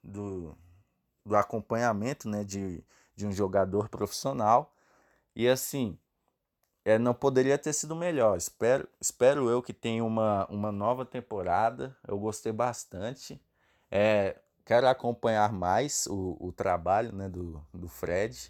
do, do acompanhamento né, de, de um jogador profissional. E assim... É, não poderia ter sido melhor. Espero, espero eu que tenha uma, uma nova temporada. Eu gostei bastante. É, quero acompanhar mais o, o trabalho, né, do, do Fred.